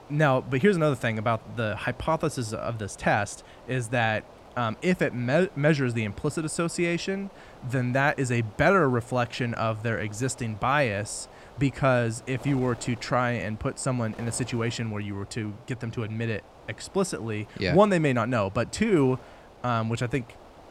Now, but here's another thing about the hypothesis of this test is that um, if it me- measures the implicit association, then that is a better reflection of their existing bias because if you were to try and put someone in a situation where you were to get them to admit it explicitly yeah. one they may not know but two um which i think